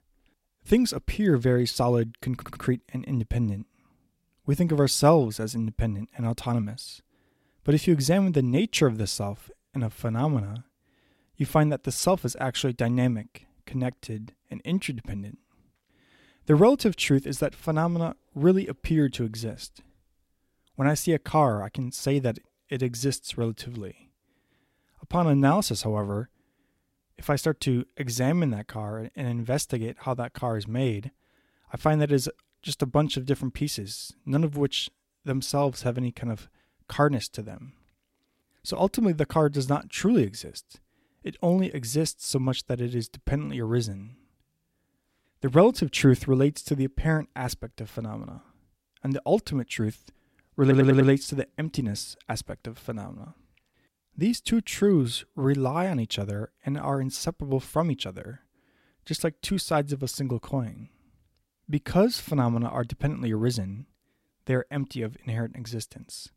Things appear very solid, concrete, and independent. We think of ourselves as independent and autonomous. But if you examine the nature of the self and of phenomena, you find that the self is actually dynamic, connected, and interdependent. The relative truth is that phenomena really appear to exist. When I see a car, I can say that it exists relatively. Upon analysis, however, if I start to examine that car and investigate how that car is made, I find that it is just a bunch of different pieces, none of which themselves have any kind of carness to them. So ultimately, the car does not truly exist. It only exists so much that it is dependently arisen. The relative truth relates to the apparent aspect of phenomena, and the ultimate truth relates to the emptiness aspect of phenomena. These two truths rely on each other and are inseparable from each other, just like two sides of a single coin. Because phenomena are dependently arisen, they are empty of inherent existence.